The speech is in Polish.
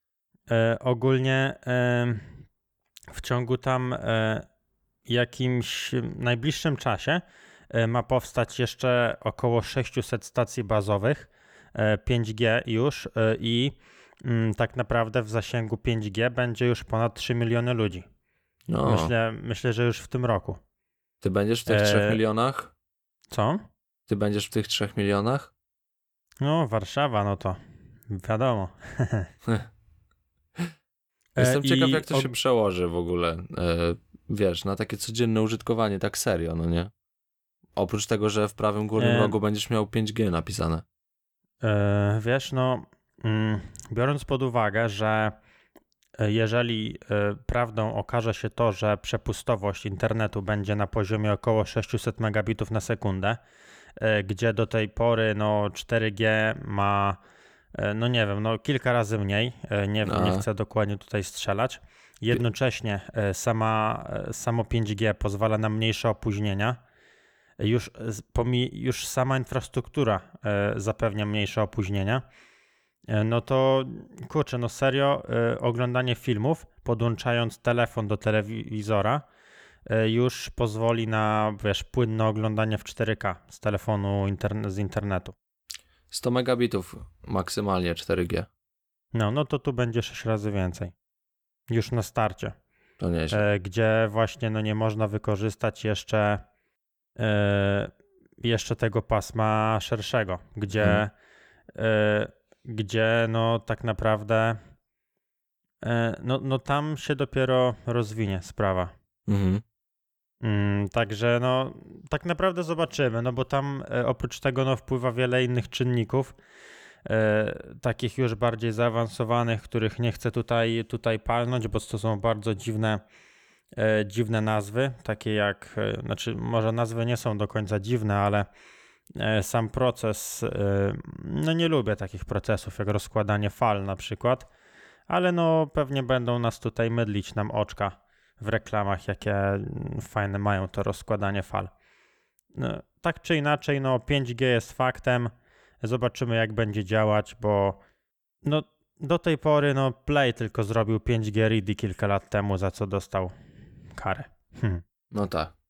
E, ogólnie e, w ciągu tam e, jakimś najbliższym czasie e, ma powstać jeszcze około 600 stacji bazowych, e, 5G już, e, i e, tak naprawdę w zasięgu 5G będzie już ponad 3 miliony ludzi. No. Myślę, myślę, że już w tym roku. Ty będziesz w tych 3 eee, milionach? Co? Ty będziesz w tych trzech milionach? No, Warszawa, no to. Wiadomo. eee, Jestem ciekaw, jak to og- się przełoży w ogóle, ee, wiesz, na takie codzienne użytkowanie, tak serio, no nie? Oprócz tego, że w prawym górnym rogu eee, będziesz miał 5G napisane. Ee, wiesz, no. Biorąc pod uwagę, że. Jeżeli prawdą okaże się to, że przepustowość internetu będzie na poziomie około 600 megabitów na sekundę, gdzie do tej pory no 4G ma no nie wiem, no kilka razy mniej, nie, no. wiem, nie chcę dokładnie tutaj strzelać. Jednocześnie sama, samo 5G pozwala na mniejsze opóźnienia. Już, już sama infrastruktura zapewnia mniejsze opóźnienia. No to kurczę, no serio, y, oglądanie filmów, podłączając telefon do telewizora, y, już pozwoli na wiesz, płynne oglądanie w 4K z telefonu, interne- z internetu. 100 megabitów maksymalnie 4G. No no to tu będzie 6 razy więcej. Już na starcie. To nie jest. Y, gdzie właśnie no, nie można wykorzystać jeszcze, y, jeszcze tego pasma szerszego, gdzie mhm. y, gdzie no tak naprawdę no, no, tam się dopiero rozwinie sprawa. Mm-hmm. Mm, także, no, tak naprawdę zobaczymy. No bo tam oprócz tego, no, wpływa wiele innych czynników, e, takich już bardziej zaawansowanych, których nie chcę tutaj tutaj palnąć, bo to są bardzo dziwne. E, dziwne nazwy, takie jak znaczy może nazwy nie są do końca dziwne, ale sam proces no nie lubię takich procesów jak rozkładanie fal na przykład ale no pewnie będą nas tutaj mydlić nam oczka w reklamach jakie fajne mają to rozkładanie fal no, tak czy inaczej no 5G jest faktem zobaczymy jak będzie działać bo no do tej pory no Play tylko zrobił 5G ready kilka lat temu za co dostał karę no tak